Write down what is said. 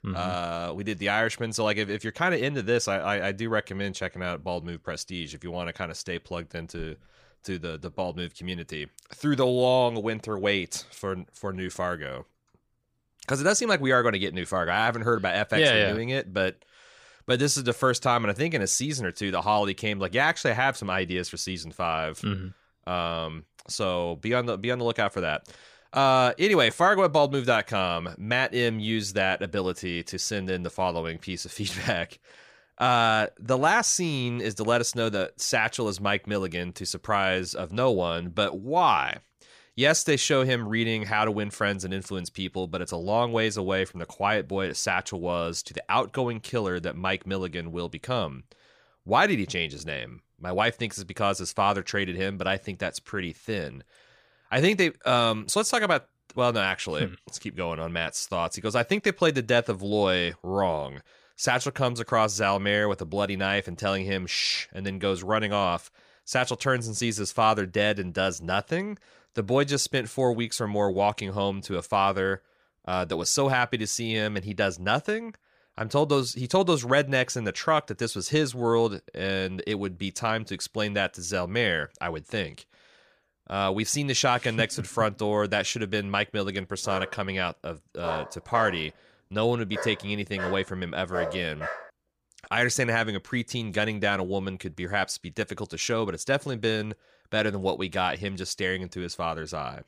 uh we did the irishman so like if, if you're kind of into this I, I i do recommend checking out bald move prestige if you want to kind of stay plugged into to the the bald move community through the long winter wait for for new fargo because it does seem like we are going to get new fargo i haven't heard about fx doing yeah, yeah. it but but this is the first time and i think in a season or two the holiday came like you yeah, actually I have some ideas for season five mm-hmm. um so be on the be on the lookout for that uh anyway fargo at baldmove.com matt m used that ability to send in the following piece of feedback uh the last scene is to let us know that satchel is mike milligan to surprise of no one but why yes they show him reading how to win friends and influence people but it's a long ways away from the quiet boy that satchel was to the outgoing killer that mike milligan will become why did he change his name my wife thinks it's because his father traded him but i think that's pretty thin I think they. Um, so let's talk about. Well, no, actually, let's keep going on Matt's thoughts. He goes. I think they played the death of Loy wrong. Satchel comes across Zalmer with a bloody knife and telling him shh, and then goes running off. Satchel turns and sees his father dead and does nothing. The boy just spent four weeks or more walking home to a father uh, that was so happy to see him and he does nothing. I'm told those. He told those rednecks in the truck that this was his world and it would be time to explain that to Zalmer. I would think. Uh, we've seen the shotgun next to the front door. That should have been Mike Milligan persona coming out of uh, to party. No one would be taking anything away from him ever again. I understand that having a preteen gunning down a woman could perhaps be difficult to show, but it's definitely been better than what we got. Him just staring into his father's eye.